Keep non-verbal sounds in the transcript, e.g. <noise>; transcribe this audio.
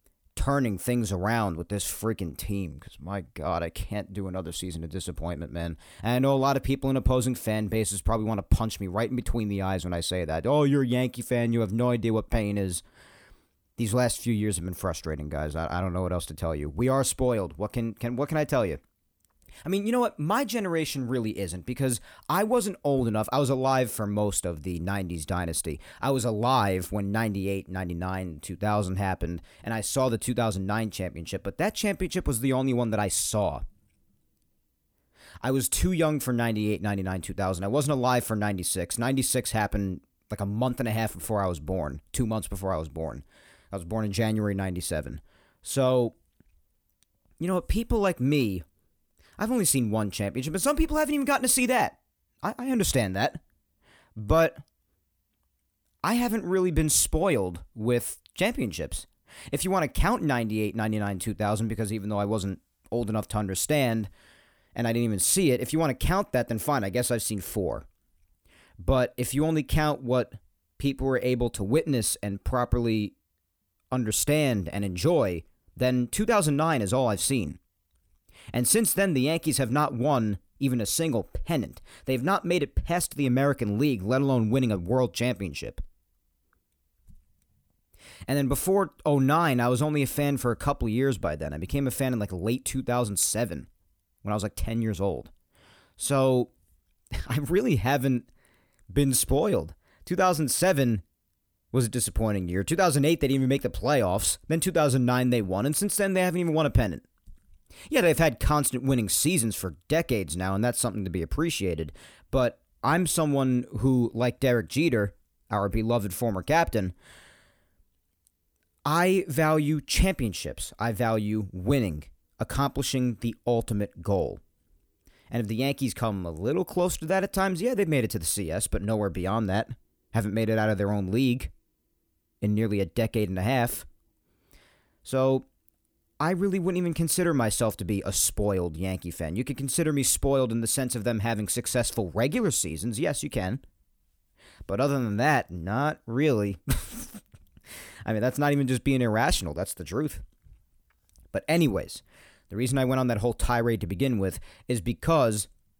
turning things around with this freaking team. Because, my God, I can't do another season of disappointment, man. And I know a lot of people in opposing fan bases probably want to punch me right in between the eyes when I say that. Oh, you're a Yankee fan. You have no idea what pain is. These last few years have been frustrating, guys. I, I don't know what else to tell you. We are spoiled. What can can What can I tell you? i mean you know what my generation really isn't because i wasn't old enough i was alive for most of the 90s dynasty i was alive when 98 99 2000 happened and i saw the 2009 championship but that championship was the only one that i saw i was too young for 98 99 2000 i wasn't alive for 96 96 happened like a month and a half before i was born two months before i was born i was born in january 97 so you know what people like me I've only seen one championship, but some people haven't even gotten to see that. I, I understand that. But I haven't really been spoiled with championships. If you want to count 98, 99, 2000, because even though I wasn't old enough to understand and I didn't even see it, if you want to count that, then fine. I guess I've seen four. But if you only count what people were able to witness and properly understand and enjoy, then 2009 is all I've seen and since then the yankees have not won even a single pennant they have not made it past the american league let alone winning a world championship and then before 09 i was only a fan for a couple years by then i became a fan in like late 2007 when i was like 10 years old so i really haven't been spoiled 2007 was a disappointing year 2008 they didn't even make the playoffs then 2009 they won and since then they haven't even won a pennant yeah, they've had constant winning seasons for decades now and that's something to be appreciated, but I'm someone who like Derek Jeter, our beloved former captain, I value championships, I value winning, accomplishing the ultimate goal. And if the Yankees come a little closer to that at times, yeah, they've made it to the CS, but nowhere beyond that, haven't made it out of their own league in nearly a decade and a half. So, I really wouldn't even consider myself to be a spoiled Yankee fan. You could consider me spoiled in the sense of them having successful regular seasons. Yes, you can. But other than that, not really. <laughs> I mean, that's not even just being irrational, that's the truth. But, anyways, the reason I went on that whole tirade to begin with is because